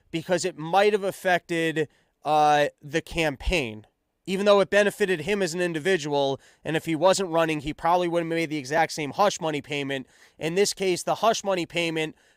because it might have affected uh, the campaign even though it benefited him as an individual and if he wasn't running he probably wouldn't have made the exact same hush money payment in this case the hush money payment